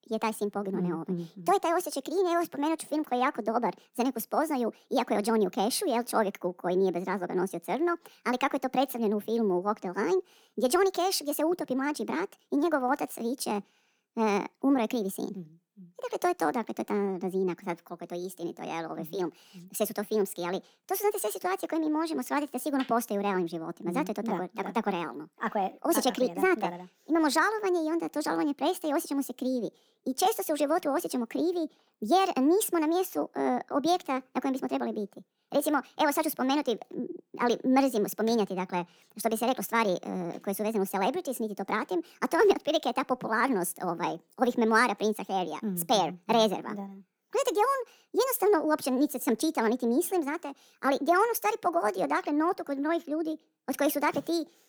je taj sin poginuo, mm, ne ovaj. Mm, mm. To je taj osjećaj krivnje. Evo spomenut ću film koji je jako dobar za neku spoznaju, iako je o Johnnyu Cashu, jel, čovjeku koji nije bez razloga nosio crno, ali kako je to predstavljeno u filmu Walk the Line, gdje Johnny Cash, gdje se utopi mlađi brat i njegov otac viče e, umro je krivi sin. Mm-hmm. I dakle, to je to. Dakle, to je ta razina sad, koliko je to istini, to je, je ovaj mm-hmm. film. Sve su to filmski, ali to su, znate, sve situacije koje mi možemo shvatiti da sigurno postoje u realnim životima. Mm-hmm. Zato je to tako, da, tako, da. tako, tako realno. Ako je, Osjećaj krivi. Znate, da, da, da. imamo žalovanje i onda to žalovanje prestaje i osjećamo se krivi i često se u životu osjećamo krivi jer nismo na mjestu uh, objekta na kojem bismo trebali biti recimo evo sad ću spomenuti ali mrzim spominjati dakle što bi se reklo stvari uh, koje su vezane uz celebrities, niti to pratim a to vam je otprilike ta popularnost ovaj, ovih memoara princa herija mm, spare, mm, rezerva gledajte da, da. gdje on jednostavno uopće niti sam čitala niti mislim znate ali gdje je on ustvari pogodio dakle notu kod mnogih ljudi od kojih su dakle ti